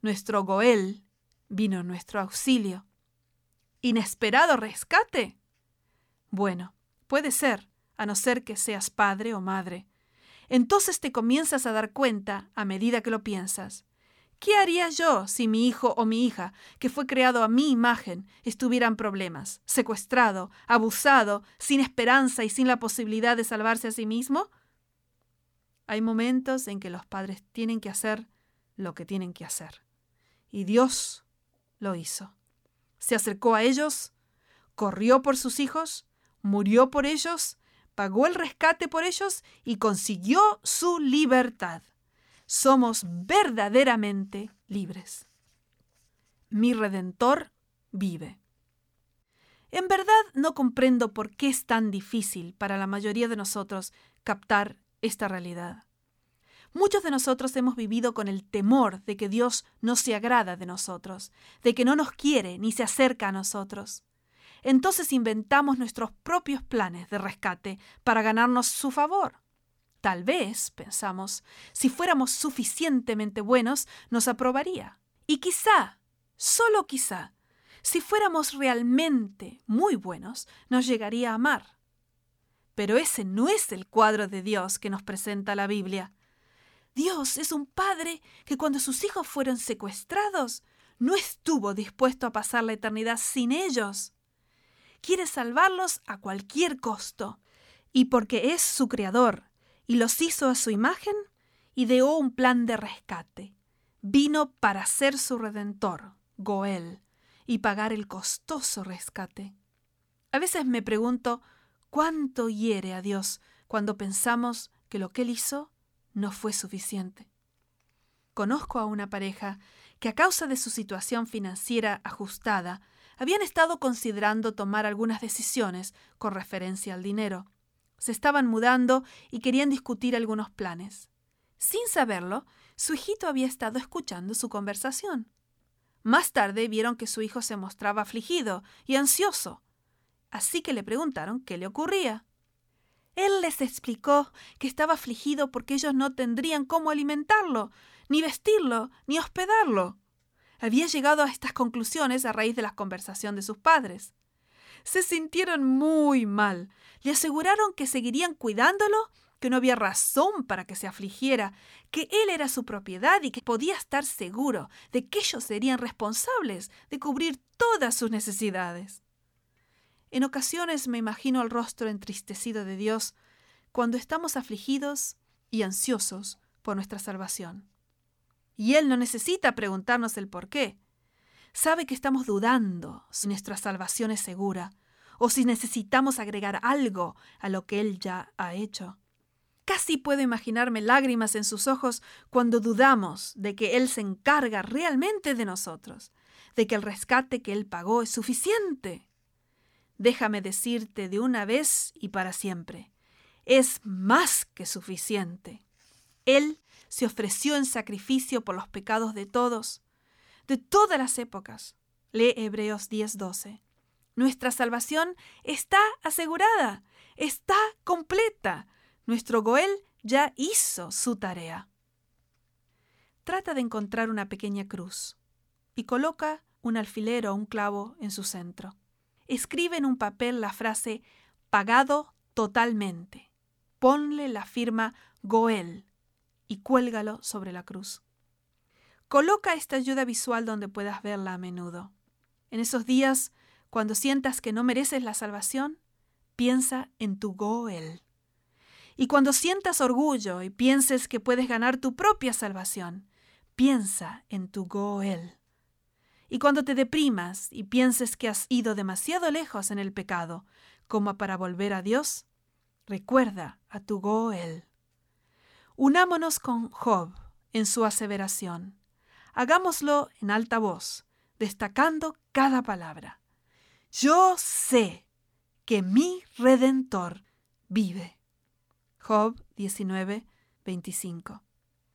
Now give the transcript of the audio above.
Nuestro Goel vino en nuestro auxilio. ¿Inesperado rescate? Bueno, puede ser, a no ser que seas padre o madre. Entonces te comienzas a dar cuenta a medida que lo piensas. ¿Qué haría yo si mi hijo o mi hija, que fue creado a mi imagen, estuvieran problemas, secuestrado, abusado, sin esperanza y sin la posibilidad de salvarse a sí mismo? Hay momentos en que los padres tienen que hacer lo que tienen que hacer. Y Dios lo hizo. Se acercó a ellos, corrió por sus hijos, murió por ellos, pagó el rescate por ellos y consiguió su libertad. Somos verdaderamente libres. Mi Redentor vive. En verdad no comprendo por qué es tan difícil para la mayoría de nosotros captar esta realidad. Muchos de nosotros hemos vivido con el temor de que Dios no se agrada de nosotros, de que no nos quiere ni se acerca a nosotros. Entonces inventamos nuestros propios planes de rescate para ganarnos su favor. Tal vez, pensamos, si fuéramos suficientemente buenos, nos aprobaría. Y quizá, solo quizá, si fuéramos realmente muy buenos, nos llegaría a amar. Pero ese no es el cuadro de Dios que nos presenta la Biblia. Dios es un padre que cuando sus hijos fueron secuestrados, no estuvo dispuesto a pasar la eternidad sin ellos. Quiere salvarlos a cualquier costo, y porque es su creador. Y los hizo a su imagen, ideó un plan de rescate. Vino para ser su redentor, Goel, y pagar el costoso rescate. A veces me pregunto cuánto hiere a Dios cuando pensamos que lo que Él hizo no fue suficiente. Conozco a una pareja que a causa de su situación financiera ajustada, habían estado considerando tomar algunas decisiones con referencia al dinero. Se estaban mudando y querían discutir algunos planes. Sin saberlo, su hijito había estado escuchando su conversación. Más tarde vieron que su hijo se mostraba afligido y ansioso. Así que le preguntaron qué le ocurría. Él les explicó que estaba afligido porque ellos no tendrían cómo alimentarlo, ni vestirlo, ni hospedarlo. Había llegado a estas conclusiones a raíz de la conversación de sus padres. Se sintieron muy mal. Le aseguraron que seguirían cuidándolo, que no había razón para que se afligiera, que él era su propiedad y que podía estar seguro de que ellos serían responsables de cubrir todas sus necesidades. En ocasiones me imagino el rostro entristecido de Dios cuando estamos afligidos y ansiosos por nuestra salvación. Y él no necesita preguntarnos el porqué. Sabe que estamos dudando si nuestra salvación es segura o si necesitamos agregar algo a lo que Él ya ha hecho. Casi puedo imaginarme lágrimas en sus ojos cuando dudamos de que Él se encarga realmente de nosotros, de que el rescate que Él pagó es suficiente. Déjame decirte de una vez y para siempre, es más que suficiente. Él se ofreció en sacrificio por los pecados de todos de todas las épocas. Lee Hebreos 10:12. Nuestra salvación está asegurada, está completa. Nuestro Goel ya hizo su tarea. Trata de encontrar una pequeña cruz y coloca un alfiler o un clavo en su centro. Escribe en un papel la frase pagado totalmente. Ponle la firma Goel y cuélgalo sobre la cruz. Coloca esta ayuda visual donde puedas verla a menudo. En esos días, cuando sientas que no mereces la salvación, piensa en tu Goel. Y cuando sientas orgullo y pienses que puedes ganar tu propia salvación, piensa en tu Goel. Y cuando te deprimas y pienses que has ido demasiado lejos en el pecado como para volver a Dios, recuerda a tu Goel. Unámonos con Job en su aseveración. Hagámoslo en alta voz, destacando cada palabra. Yo sé que mi redentor vive. Job 19, 25.